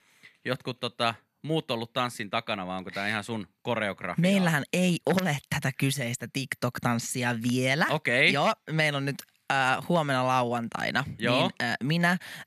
jotkut tota, muut ollut tanssin takana, vaan onko tämä ihan sun koreografiaa? Meillähän ei ole tätä kyseistä TikTok-tanssia vielä. Okay. Joo, meillä on nyt äh, huomenna lauantaina Joo. Niin, äh, minä